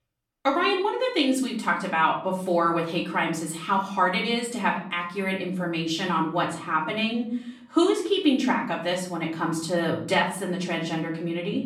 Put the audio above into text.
ryan one of the things we've talked about before with hate crimes is how hard it is to have accurate information on what's happening who's keeping track of this when it comes to deaths in the transgender community